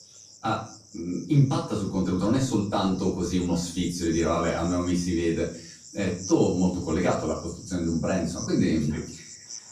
ah, m- impatta sul contenuto, non è soltanto così uno sfizio di dire vabbè, almeno mi si vede. È tutto molto collegato alla costruzione di un brand, insomma. quindi sì.